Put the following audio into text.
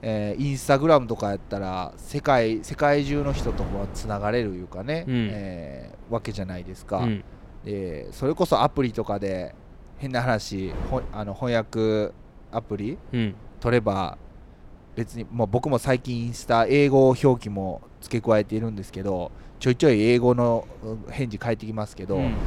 Instagram、えー、とかやったら世界,世界中の人とつながれるいうかね、うんえー、わけじゃないですか、うん、でそれこそアプリとかで変な話ほあの翻訳アプリ、うん、取れば別にもう僕も最近インスタ英語表記も付け加えているんですけどちょいちょい英語の返事書いてきますけど、う